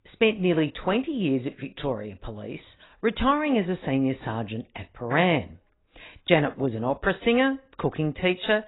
spent nearly 20 years at Victoria Police, retiring as a senior sergeant at Paran. Janet was an opera singer, cooking teacher